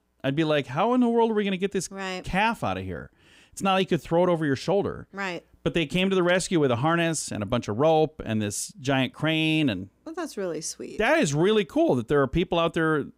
I'd be like, how in the world are we gonna get this right. calf out of here? It's not like you could throw it over your shoulder. Right. But they came to the rescue with a harness and a bunch of rope and this giant crane and well, that's really sweet. That is really cool that there are people out there